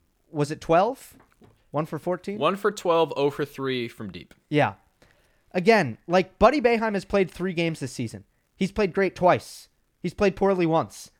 Was it 12? One for 14? One for 12, 0 for 3 from deep. Yeah. Again, like Buddy Beheim has played three games this season. He's played great twice, he's played poorly once.